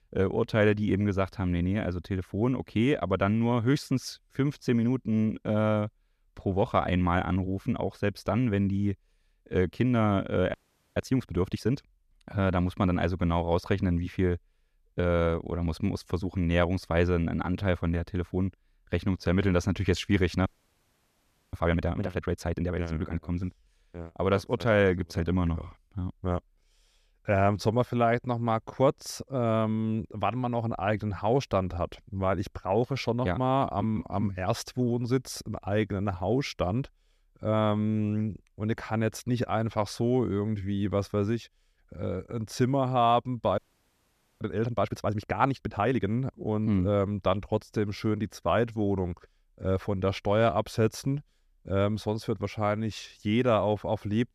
Uh, Urteile, die eben gesagt haben: Nee, nee, also Telefon, okay, aber dann nur höchstens 15 Minuten äh, pro Woche einmal anrufen, auch selbst dann, wenn die äh, Kinder äh, erziehungsbedürftig sind. Äh, da muss man dann also genau rausrechnen, wie viel äh, oder muss man muss versuchen, näherungsweise einen, einen Anteil von der Telefonrechnung zu ermitteln. Das ist natürlich jetzt schwierig, ne, Fabian, mit der, ja. mit der Flatrate-Zeit, in der wir jetzt ja, zum Glück ja. angekommen sind. Ja, aber das Urteil gibt es halt immer noch. Ähm, sollen wir vielleicht nochmal kurz, ähm, wann man noch einen eigenen Hausstand hat, weil ich brauche schon nochmal ja. am, am Erstwohnsitz einen eigenen Hausstand. Ähm, und ich kann jetzt nicht einfach so irgendwie, was weiß ich, äh, ein Zimmer haben bei den Eltern beispielsweise, mich gar nicht beteiligen und hm. ähm, dann trotzdem schön die Zweitwohnung äh, von der Steuer absetzen. Ähm, sonst wird wahrscheinlich jeder auf, auf